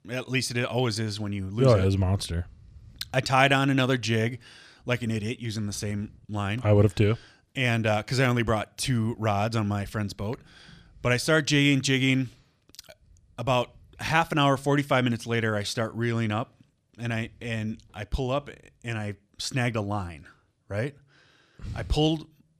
at least it always is when you lose like it. it is a monster. I tied on another jig, like an idiot, using the same line. I would have too. And because uh, I only brought two rods on my friend's boat. But I start jigging, jigging about half an hour, forty five minutes later, I start reeling up and I and I pull up and I snagged a line, right? I pulled